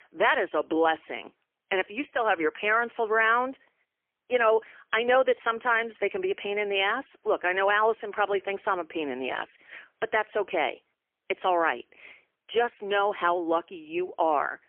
That is a blessing. And if you still have your parents around, you know, I know that sometimes they can be a pain in the ass. Look, I know Allison probably thinks I'm a pain in the ass, but that's okay. It's all right. Just know how lucky you are